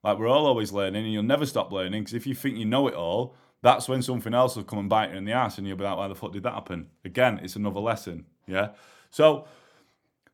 Like, we're all always learning and you'll never stop learning. Because if you think you know it all, that's when something else will come and bite you in the ass and you'll be like, why the fuck did that happen? Again, it's another lesson. Yeah. So